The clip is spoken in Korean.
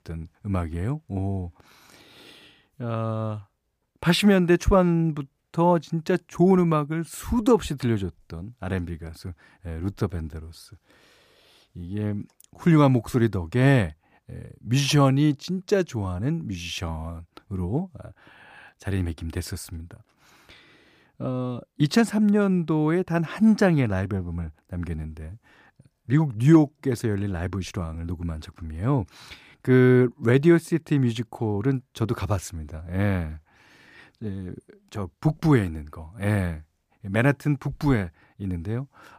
음악이에요. 오, 어, 80년대 초반부터 더 진짜 좋은 음악을 수도 없이 들려줬던 R&B 가수 루터 밴더로스 이게 훌륭한 목소리 덕에 뮤지션이 진짜 좋아하는 뮤지션으로 자리 매김 됐었습니다. 2003년도에 단한 장의 라이브 앨범을 남겼는데 미국 뉴욕에서 열린 라이브 실앙을 녹음한 작품이에요. 그 레디오 시티 뮤지컬은 저도 가봤습니다. 예. 예, 저 북부에 있는 거. 예. 맨해튼 북부에 있는데요.